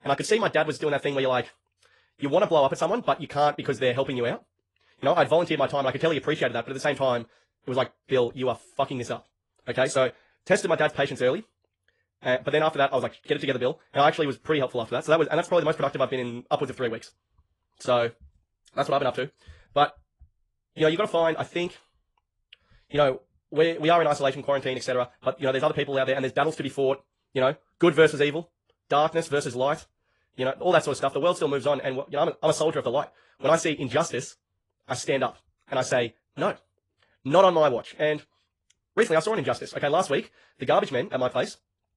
And I could see my dad was doing that thing where you're like, you want to blow up at someone, but you can't because they're helping you out. You know, I'd volunteered my time and I could tell he appreciated that. But at the same time, it was like, Bill, you are fucking this up. Okay, so tested my dad's patience early, uh, but then after that, I was like, "Get it together, Bill." And I actually was pretty helpful after that. So that was, and that's probably the most productive I've been in upwards of three weeks. So that's what I've been up to. But you know, you have got to find. I think you know we we are in isolation, quarantine, etc. But you know, there's other people out there, and there's battles to be fought. You know, good versus evil, darkness versus light, you know, all that sort of stuff. The world still moves on, and, you know, I'm a, I'm a soldier of the light. When I see injustice, I stand up and I say, no, not on my watch. And recently I saw an injustice, okay? Last week, the garbage men at my place.